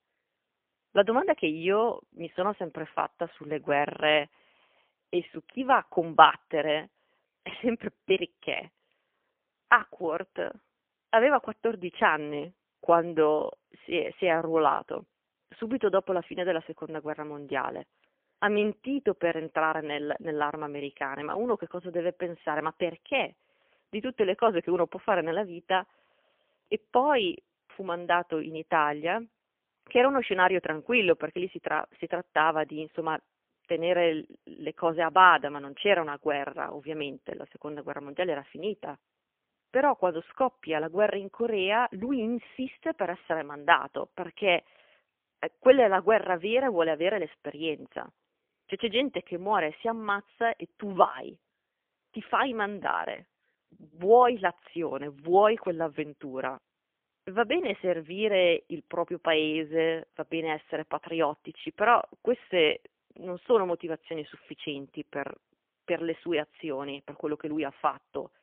La domanda che io mi sono sempre fatta sulle guerre e su chi va a combattere è sempre perché. Hackworth aveva 14 anni quando si è, si è arruolato, subito dopo la fine della seconda guerra mondiale ha mentito per entrare nel, nell'arma americana, ma uno che cosa deve pensare? Ma perché? Di tutte le cose che uno può fare nella vita. E poi fu mandato in Italia, che era uno scenario tranquillo, perché lì si, tra- si trattava di, insomma, tenere l- le cose a bada, ma non c'era una guerra, ovviamente. La seconda guerra mondiale era finita. Però quando scoppia la guerra in Corea, lui insiste per essere mandato, perché eh, quella è la guerra vera e vuole avere l'esperienza. Cioè c'è gente che muore, si ammazza e tu vai, ti fai mandare, vuoi l'azione, vuoi quell'avventura. Va bene servire il proprio paese, va bene essere patriottici, però queste non sono motivazioni sufficienti per, per le sue azioni, per quello che lui ha fatto